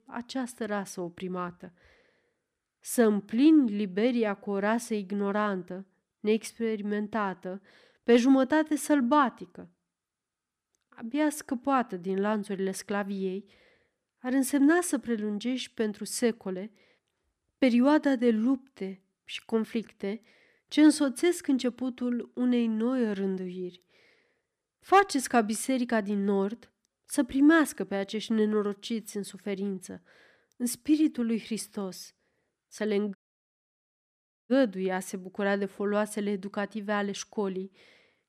această rasă oprimată. Să împlin liberia cu o rasă ignorantă, neexperimentată, pe jumătate sălbatică. Abia scăpată din lanțurile sclaviei, ar însemna să prelungești pentru secole perioada de lupte și conflicte ce însoțesc începutul unei noi rânduiri. Faceți ca biserica din nord să primească pe acești nenorociți în suferință, în spiritul lui Hristos, să le îngăduie a se bucura de foloasele educative ale școlii